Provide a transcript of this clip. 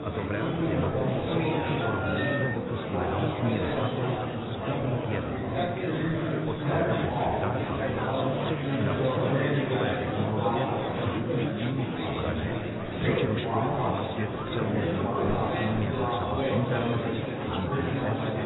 A to v reakci na to, že Sověti o rok dříve vypustili do vesmíru satelit Sputnik 1. Od té doby se DARPA soustředí na vysoce rizikové technologie s využitím v obraně, Přičemž pomohla na svět přelomovým inovacím, jako třeba internetu, GPS